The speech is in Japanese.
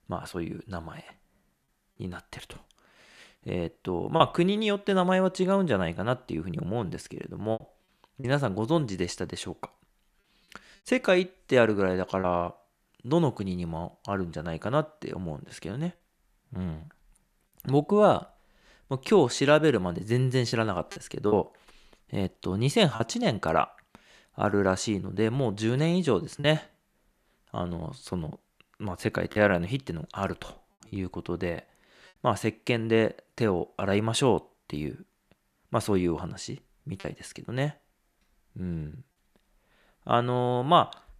まあそういう名前になってると。えっと、まあ国によって名前は違うんじゃないかなっていうふうに思うんですけれども、皆さんご存知でしたでしょうか世界ってあるぐらいだから、どの国にもあるんじゃないかなって思うんですけどね。うん。僕は、今日調べるまで全然知らなかったですけど、えっと、2008年からあるらしいので、もう10年以上ですね。あの、その、ま、世界手洗いの日ってのがあるということで、ま、石鹸で手を洗いましょうっていう、ま、そういうお話みたいですけどね。うん。あのまあ